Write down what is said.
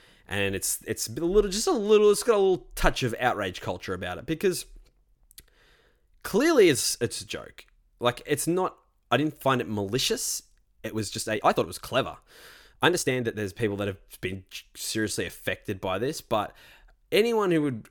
and it's it's a little just a little it's got a little touch of outrage culture about it because clearly it's it's a joke like it's not i didn't find it malicious it was just a i thought it was clever i understand that there's people that have been seriously affected by this but anyone who would